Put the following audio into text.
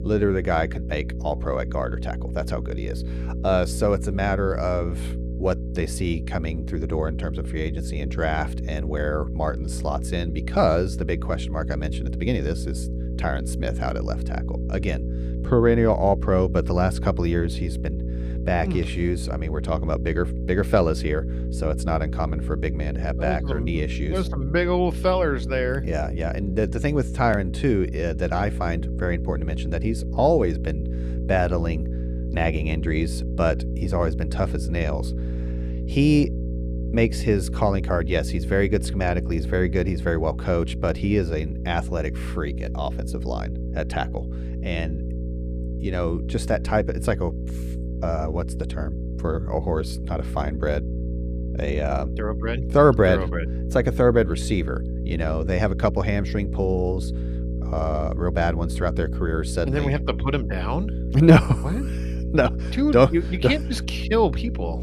Literally, the guy could make All Pro at guard or tackle. That's how good he is. Uh, so it's a matter of what they see coming through the door in terms of free agency and draft and where Martin slots in because the big question mark I mentioned at the beginning of this is. Tyron Smith out at left tackle again, perennial all pro, but the last couple of years he's been back mm. issues. I mean, we're talking about bigger, bigger fellas here, so it's not uncommon for a big man to have back there's or some, knee issues. There's some big old fellers there. Yeah. Yeah. And the, the thing with Tyron too, uh, that I find very important to mention that he's always been battling nagging injuries, but he's always been tough as nails. He makes his calling card yes he's very good schematically he's very good he's very well coached but he is an athletic freak at offensive line at tackle and you know just that type of, it's like a uh what's the term for a horse not a fine bred? a uh thoroughbred. thoroughbred thoroughbred it's like a thoroughbred receiver you know they have a couple hamstring pulls uh real bad ones throughout their career suddenly. and then we have to put him down no what? no Dude, don't, you, you don't, can't just kill